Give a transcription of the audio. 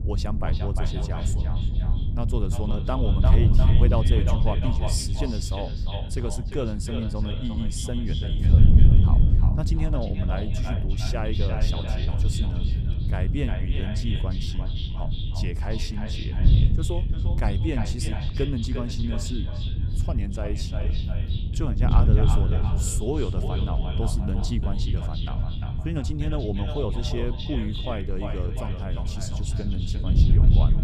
我想摆脱这些枷锁。”那作者说呢，当我们可以体会到这一句话，并且实践的时候，这个是个人生命中的意义深远的一刻。好，那今天呢，我们来继续读下一个小节，就是呢，改变与人际关系。好，解开心结，就说改变其实跟人际关系呢是串联在一起的，就很像阿德勒说的，所有的烦恼都是人际关系的烦恼。所以呢，今天呢，我们会有这些不愉快的一个状态呢，其实就是跟人际关系有关